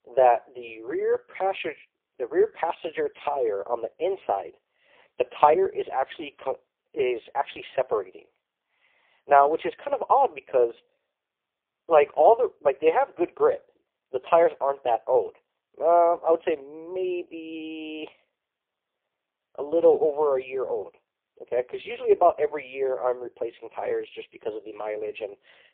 that the rear passenger the rear passenger tire on the inside the tire is actually is actually separating now which is kind of odd because like all the like they have good grip the tires aren't that old um uh, i would say maybe a little over a year old. Okay, because usually about every year I'm replacing tires just because of the mileage and